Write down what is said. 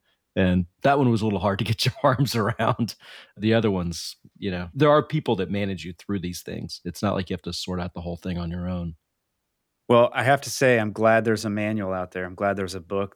And that one was a little hard to get your arms around. The other ones, you know, there are people that manage you through these things. It's not like you have to sort out the whole thing on your own. Well, I have to say, I'm glad there's a manual out there. I'm glad there's a book